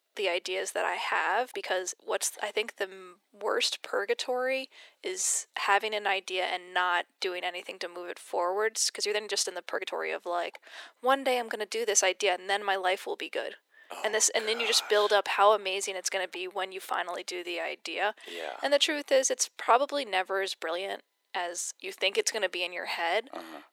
The ideas that I have, because what's I think the worst purgatory is having an idea and not doing anything to move it forwards, because you're then just in the purgatory of like, one day I'm gonna do this idea and then my life will be good, and this and then you just build up how amazing it's gonna be when you finally do the idea. Yeah. And the truth is, it's probably never as brilliant as you think it's gonna be in your head,